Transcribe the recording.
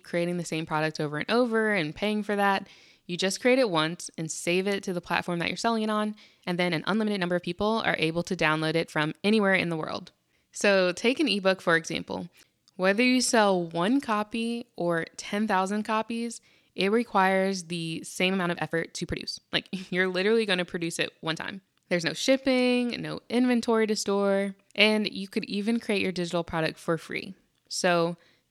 creating the same product over and over and paying for that. You just create it once and save it to the platform that you're selling it on, and then an unlimited number of people are able to download it from anywhere in the world. So, take an ebook for example. Whether you sell one copy or 10,000 copies, it requires the same amount of effort to produce. Like, you're literally gonna produce it one time. There's no shipping, no inventory to store, and you could even create your digital product for free. So,